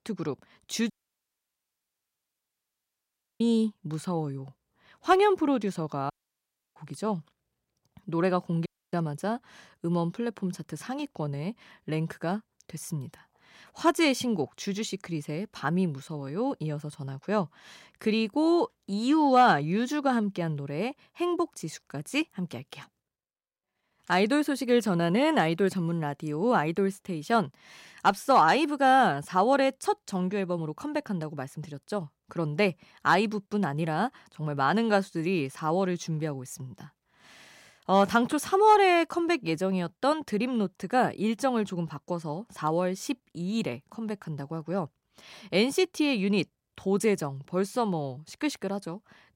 그룹 주주 밤이 무서워요. 황현 프로듀서가 곡이죠. 노래가 공개되자마자 음원 플랫폼 차트 상위권에 랭크가 됐습니다. 화제의 신곡 주주 시크릿의 밤이 무서워요 이어서 전하고요. 그리고 이유와 유주가 함께한 노래 행복 지수까지 함께 할게요. 아이돌 소식을 전하는 아이돌 전문 라디오 아이돌 스테이션. 앞서 아이브가 4월에 첫 정규 앨범으로 컴백한다고 말씀드렸죠. 그런데 아이브뿐 아니라 정말 많은 가수들이 4월을 준비하고 있습니다. 어, 당초 3월에 컴백 예정이었던 드림노트가 일정을 조금 바꿔서 4월 12일에 컴백한다고 하고요. NCT의 유닛 도재정, 벌써 뭐 시끌시끌하죠?